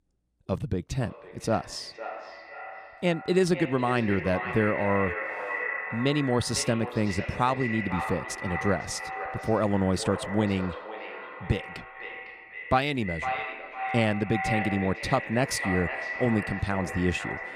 of the Big Ten. It's us. And it is a good reminder that there are many more systemic things that probably need to be fixed and addressed before Illinois starts winning big by any measure. And the Big Ten getting more tough next year only compounds the issue.